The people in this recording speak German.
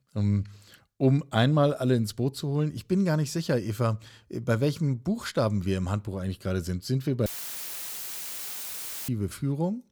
Um einmal alle ins Boot zu holen, ich bin gar nicht sicher, Eva, bei welchem Buchstaben wir im Handbuch eigentlich gerade sind. Sind wir bei partizipative Führung?